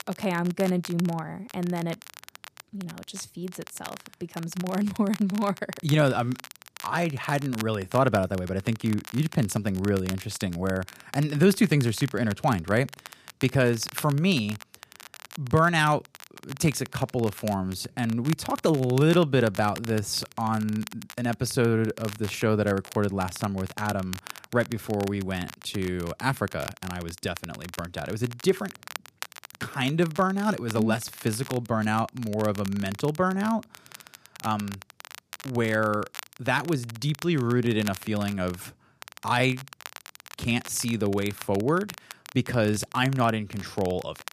okay, I'm gonna do more, and then it you know it just feeds itself, it becomes more and more and more you know I'm, I hadn't really thought about it that way, but I think you you depend something really interesting where and those two things are super intertwined, right? because for me, burnout. It takes a couple of forms and we talked a little bit about this on an episode of the show that i recorded last summer with adam right before we went to africa and i was definitely burnt out it was a different kind of burnout it was a less physical burnout more of a mental burnout um, where that was deeply rooted in a feeling of i can't see the way forward because i'm not in control of